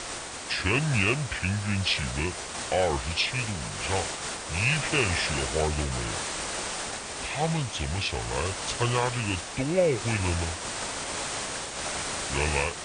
全年平均气温二十七度以上，一片雪花都没有。他们怎么想来参加这个冬奥会了呢？原来